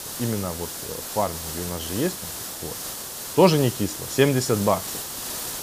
Именно вот фарминг, у нас же есть вот, Тоже не кисло, 70 баксов.